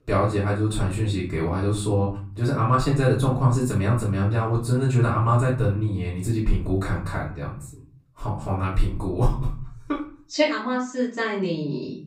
表姐她就传讯息给我，她就说：“就是阿妈现在的状况是怎么样怎么样这样。”我真的觉得阿妈在等你耶，你自己评估看看，这样子，好好难评估。哦。所以阿妈是在你